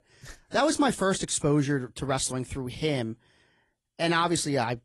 that was my first exposure to wrestling through him. And obviously, I